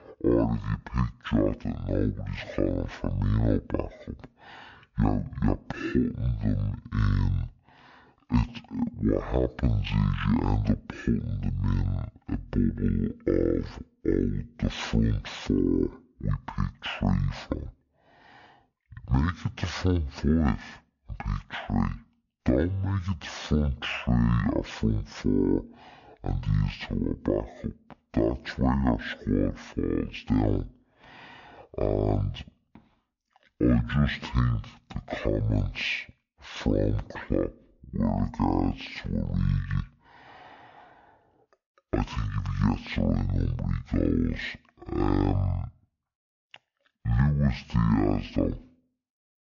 Or if you pick Jota, nobody's calling Firmino backup. You're, you're putting them in. It, it, what happens is you end up putting them in a bubble of, oh, the front four, we pick three from. Make it the front five and pick three. Don't make it the front three or front four and these two are backup. That's where your squad falls down. And I just think the comments from Klopp with regards to Origi, I think if he gets the right number, he goes. Um, Luis Diaz, though.